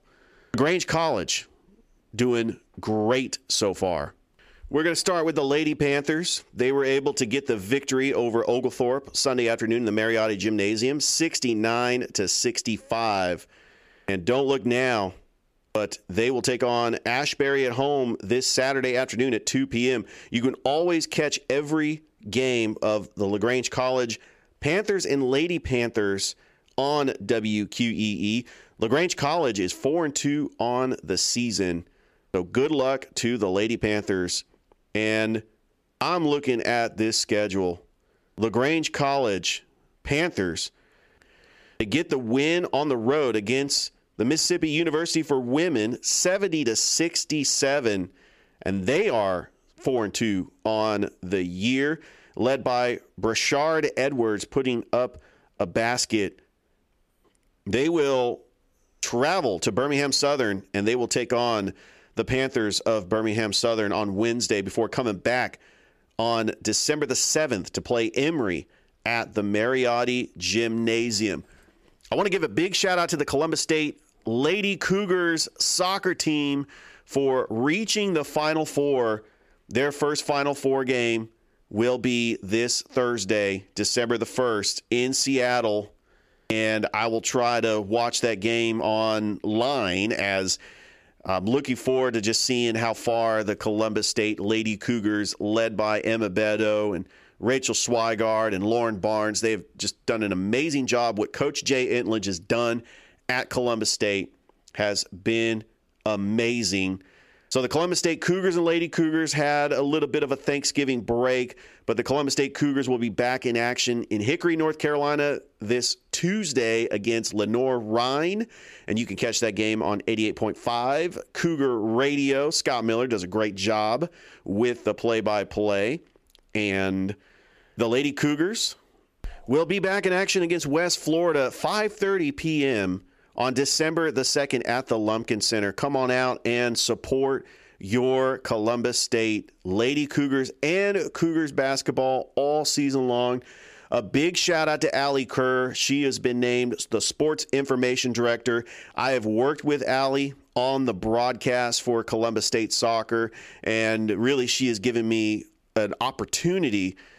Lagrange College doing great so far. We're going to start with the Lady Panthers. They were able to get the victory over Oglethorpe Sunday afternoon in the Mariotti Gymnasium, 69 to 65. And don't look now, but they will take on Ashbury at home this Saturday afternoon at 2 p.m. You can always catch every game of the Lagrange College Panthers and Lady Panthers on WQEE. Lagrange College is four and two on the season. So good luck to the Lady Panthers. And I'm looking at this schedule, Lagrange College Panthers. They get the win on the road against the Mississippi University for Women, seventy to sixty-seven, and they are four and two on the year, led by Brashard Edwards putting up a basket. They will travel to Birmingham Southern, and they will take on the panthers of birmingham southern on wednesday before coming back on december the 7th to play emory at the mariotti gymnasium i want to give a big shout out to the columbus state lady cougars soccer team for reaching the final four their first final four game will be this thursday december the first in seattle and i will try to watch that game online as i'm looking forward to just seeing how far the columbus state lady cougars led by emma bedo and rachel swigard and lauren barnes they have just done an amazing job what coach jay Intledge has done at columbus state has been amazing so the columbus state cougars and lady cougars had a little bit of a thanksgiving break but the columbus state cougars will be back in action in hickory north carolina this tuesday against lenore ryan and you can catch that game on 88.5 cougar radio scott miller does a great job with the play-by-play and the lady cougars will be back in action against west florida at 5.30 p.m on December the 2nd at the Lumpkin Center. Come on out and support your Columbus State Lady Cougars and Cougars basketball all season long. A big shout out to Allie Kerr. She has been named the Sports Information Director. I have worked with Allie on the broadcast for Columbus State Soccer, and really, she has given me an opportunity